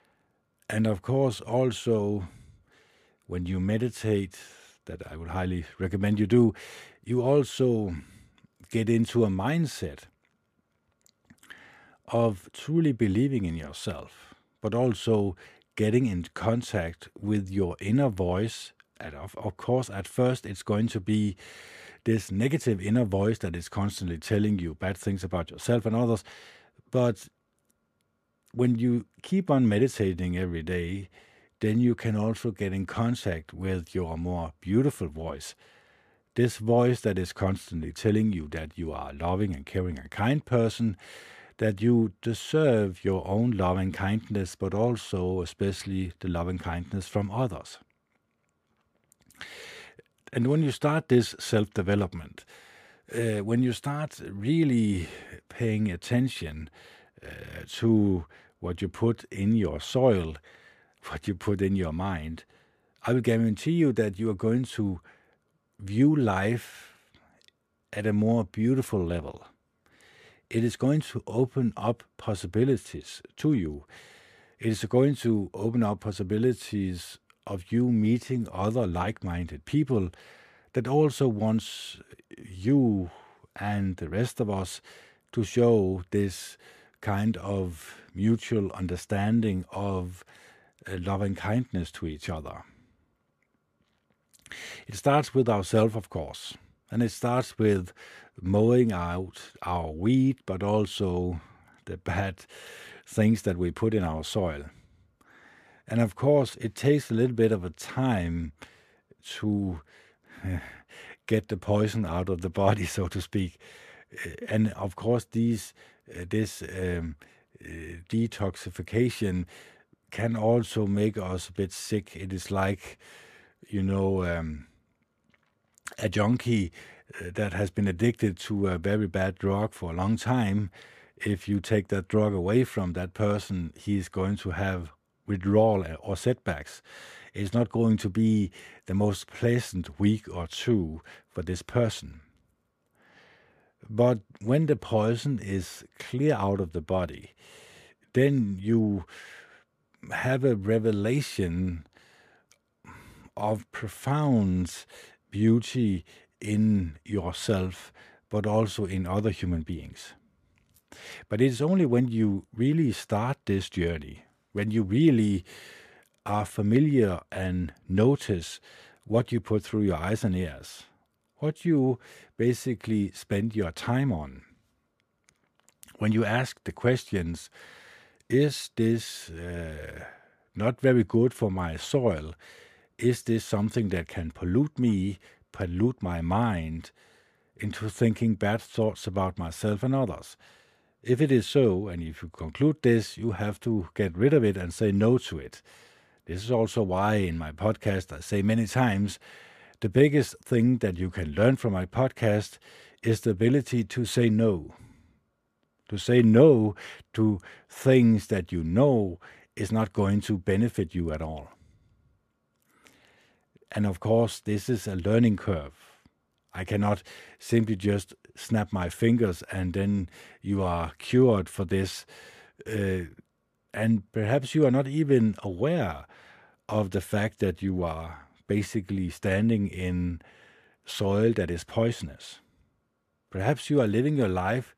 And of course, also when you meditate, that I would highly recommend you do, you also Get into a mindset of truly believing in yourself, but also getting in contact with your inner voice. And of course, at first it's going to be this negative inner voice that is constantly telling you bad things about yourself and others. But when you keep on meditating every day, then you can also get in contact with your more beautiful voice. This voice that is constantly telling you that you are a loving and caring and kind person, that you deserve your own loving kindness, but also, especially, the loving kindness from others. And when you start this self development, uh, when you start really paying attention uh, to what you put in your soil, what you put in your mind, I will guarantee you that you are going to. View life at a more beautiful level. It is going to open up possibilities to you. It is going to open up possibilities of you meeting other like-minded people that also wants you and the rest of us to show this kind of mutual understanding of uh, love and kindness to each other. It starts with ourselves, of course, and it starts with mowing out our weed, but also the bad things that we put in our soil. And of course, it takes a little bit of a time to get the poison out of the body, so to speak. And of course, these, this um, detoxification can also make us a bit sick. It is like you know, um, a junkie that has been addicted to a very bad drug for a long time, if you take that drug away from that person, he is going to have withdrawal or setbacks. it's not going to be the most pleasant week or two for this person. but when the poison is clear out of the body, then you have a revelation. Of profound beauty in yourself, but also in other human beings. But it's only when you really start this journey, when you really are familiar and notice what you put through your eyes and ears, what you basically spend your time on, when you ask the questions, Is this uh, not very good for my soil? Is this something that can pollute me, pollute my mind into thinking bad thoughts about myself and others? If it is so, and if you conclude this, you have to get rid of it and say no to it. This is also why in my podcast I say many times the biggest thing that you can learn from my podcast is the ability to say no. To say no to things that you know is not going to benefit you at all. And of course, this is a learning curve. I cannot simply just snap my fingers and then you are cured for this. Uh, and perhaps you are not even aware of the fact that you are basically standing in soil that is poisonous. Perhaps you are living your life